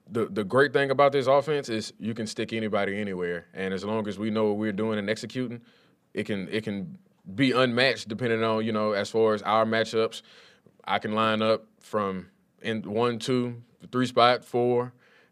the, the great thing about this offense is you can stick anybody anywhere and as long as we know what we're doing and executing, it can it can be unmatched depending on, you know, as far as our matchups. I can line up from in one, two, three spot, four,